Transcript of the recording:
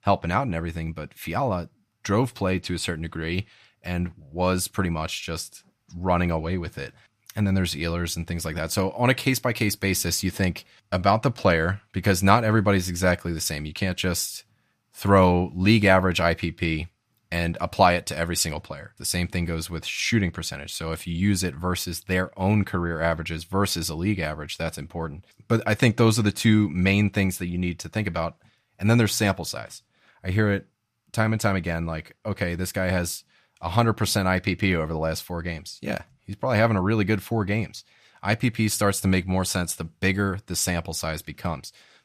helping out and everything, but Fiala drove play to a certain degree and was pretty much just running away with it. And then there's Eilers and things like that. So on a case-by-case basis, you think about the player, because not everybody's exactly the same. You can't just Throw league average IPP and apply it to every single player. The same thing goes with shooting percentage. So if you use it versus their own career averages versus a league average, that's important. But I think those are the two main things that you need to think about. And then there's sample size. I hear it time and time again. Like, okay, this guy has a hundred percent IPP over the last four games. Yeah, he's probably having a really good four games. IPP starts to make more sense the bigger the sample size becomes.